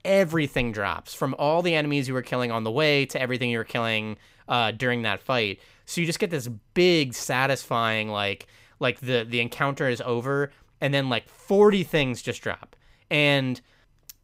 everything drops from all the enemies you were killing on the way to everything you were killing uh, during that fight. So you just get this big, satisfying like like the the encounter is over, and then like forty things just drop. And